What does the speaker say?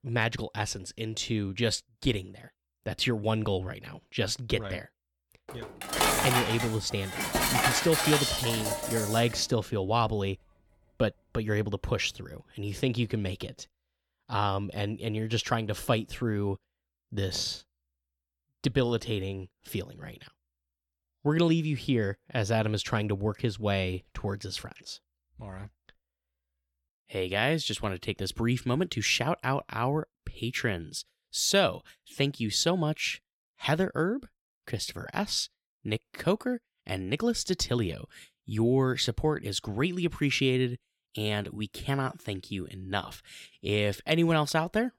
magical essence into just getting there that's your one goal right now just get right. there yep and you're able to stand up you can still feel the pain your legs still feel wobbly but, but you're able to push through and you think you can make it um, and and you're just trying to fight through this debilitating feeling right now. We're gonna leave you here as Adam is trying to work his way towards his friends. All right. Hey guys, just want to take this brief moment to shout out our patrons. So thank you so much, Heather herb, Christopher S, Nick Coker, and Nicholas detilio. Your support is greatly appreciated and we cannot thank you enough if anyone else out there